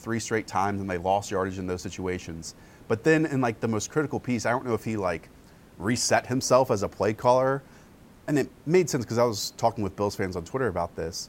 three straight times and they lost yardage in those situations. But then, in like the most critical piece, I don't know if he like reset himself as a play caller. And it made sense because I was talking with Bills fans on Twitter about this